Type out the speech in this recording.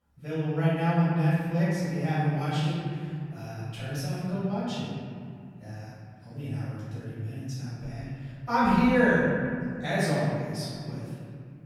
Available right now on Netflix. If you haven't watched it, uh, turn us off and go watch it. Uh, only an hour and 30 minutes, not bad. I'm here, as always, with